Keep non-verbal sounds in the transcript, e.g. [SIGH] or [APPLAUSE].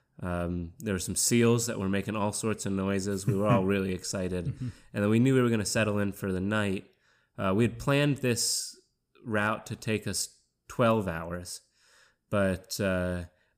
Um, there were some seals that were making all sorts of noises. We were all really excited. [LAUGHS] mm-hmm. And then we knew we were going to settle in for the night. Uh, we had planned this route to take us 12 hours but